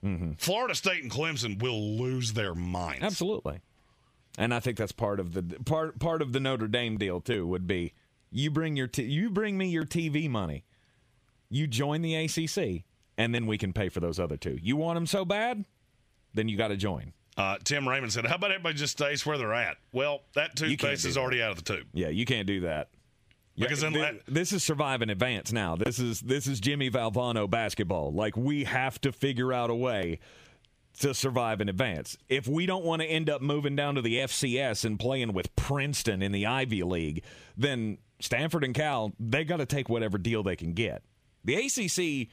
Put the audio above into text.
Mm-hmm. Florida State and Clemson will lose their minds. Absolutely. And I think that's part of the part part of the Notre Dame deal too. Would be you bring your t- you bring me your TV money, you join the ACC, and then we can pay for those other two. You want them so bad, then you got to join. Uh, Tim Raymond said, "How about everybody just stays where they're at?" Well, that toothpaste is already that. out of the tube. Yeah, you can't do that yeah, because then th- that- this is survive in advance. Now this is this is Jimmy Valvano basketball. Like we have to figure out a way to survive in advance. If we don't want to end up moving down to the FCS and playing with Princeton in the Ivy league, then Stanford and Cal, they got to take whatever deal they can get the ACC.